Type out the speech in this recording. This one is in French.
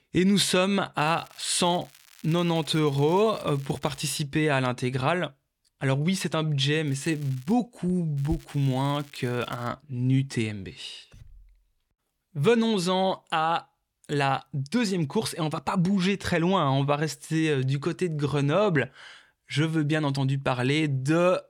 et nous sommes à 190 euros pour participer à l'intégrale. Alors, oui, c'est un budget, mais c'est beaucoup, beaucoup moins qu'un UTMB. Venons-en à la deuxième course. Et on ne va pas bouger très loin. On va rester du côté de Grenoble. Je veux bien entendu parler de